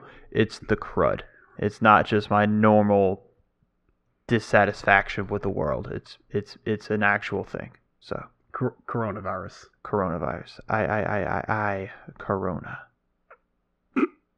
it's the crud it's not just my normal dissatisfaction with the world it's it's it's an actual thing so Cor- coronavirus coronavirus i i i i, I corona